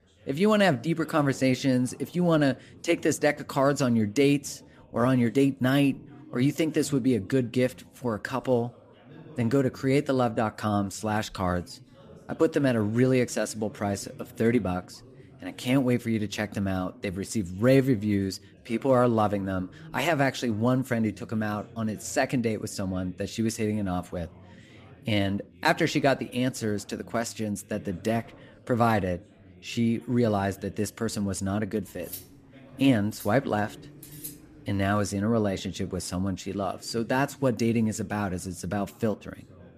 If you want to have deeper conversations, if you want to take this deck of cards on your dates or on your date night, or you think this would be a good gift for a couple, then go to createthelove.com slash cards. I put them at a really accessible price of 30 bucks and I can't wait for you to check them out. They've received rave reviews. People are loving them. I have actually one friend who took them out on its second date with someone that she was hitting it off with. And after she got the answers to the questions that the deck provided, she realized that this person was not a good fit and swipe left and now is in a relationship with someone she loves so that's what dating is about is it's about filtering